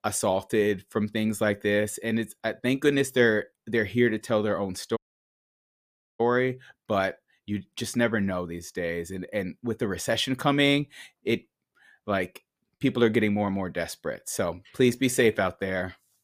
uh, assaulted from things like this, and it's uh, thank goodness they're they're here to tell their own story, but you just never know these days and and with the recession coming it like people are getting more and more desperate so please be safe out there